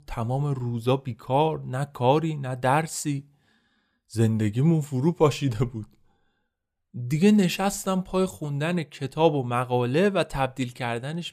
تمام روزا بیکار نه کاری نه درسی زندگیمون فرو پاشیده بود دیگه نشستم پای خوندن کتاب و مقاله و تبدیل کردنش